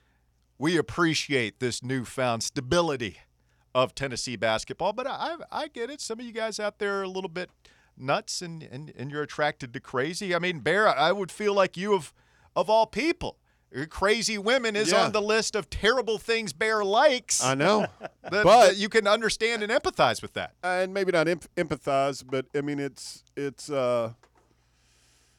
we appreciate this newfound stability of Tennessee basketball. But I I get it. Some of you guys out there, are a little bit nuts and, and and you're attracted to crazy i mean bear i would feel like you of of all people your crazy women is yeah. on the list of terrible things bear likes i know the, but the, you can understand and empathize with that and maybe not em- empathize but i mean it's it's uh